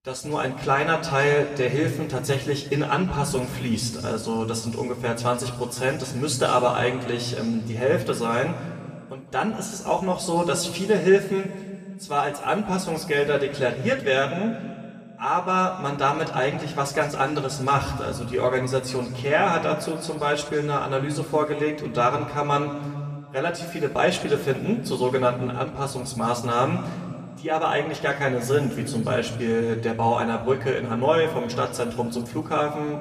dass nur ein kleiner Teil der Hilfen tatsächlich in Anpassung fließt. Also das sind ungefähr 20 Prozent. Das müsste aber eigentlich ähm, die Hälfte sein. Und dann ist es auch noch so, dass viele Hilfen zwar als Anpassungsgelder deklariert werden, aber man damit eigentlich was ganz anderes macht. Also die Organisation CARE hat dazu zum Beispiel eine Analyse vorgelegt und darin kann man relativ viele Beispiele finden zu sogenannten Anpassungsmaßnahmen, die aber eigentlich gar keine sind, wie zum Beispiel der Bau einer Brücke in Hanoi vom Stadtzentrum zum Flughafen